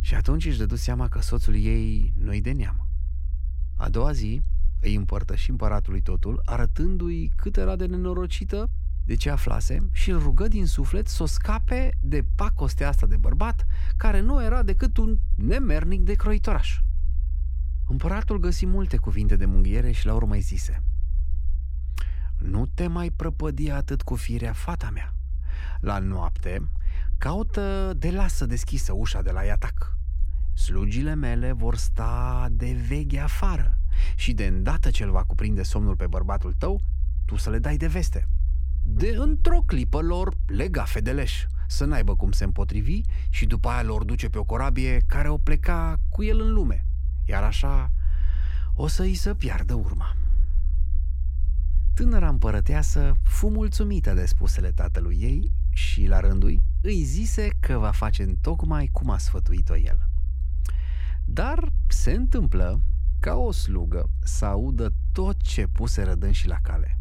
Și atunci își dădu seama că soțul ei nu-i de neamă. A doua zi îi împărtă și împăratului totul, arătându-i cât era de nenorocită de ce aflase și îl rugă din suflet să o scape de pacostea asta de bărbat, care nu era decât un nemernic de croitoraș. Împăratul găsi multe cuvinte de munghiere și la urmă zise nu te mai prăpădi atât cu firea fata mea. La noapte, caută de lasă deschisă ușa de la iatac. Slugile mele vor sta de veche afară și de îndată ce-l va cuprinde somnul pe bărbatul tău, tu să le dai de veste. De într-o clipă lor lega fedeleș să n-aibă cum se împotrivi și după aia lor duce pe o corabie care o pleca cu el în lume, iar așa o să-i să piardă urma. Tânăra împărăteasă fu mulțumită de spusele tatălui ei și, la rândui, îi zise că va face în tocmai cum a sfătuit-o el. Dar se întâmplă ca o slugă să audă tot ce puse rădân și la cale.